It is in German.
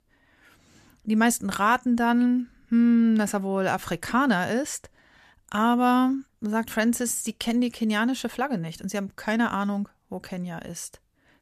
Die meisten raten dann, hm, dass er wohl Afrikaner ist, aber sagt Francis, Sie kennen die kenianische Flagge nicht und Sie haben keine Ahnung, wo Kenia ist.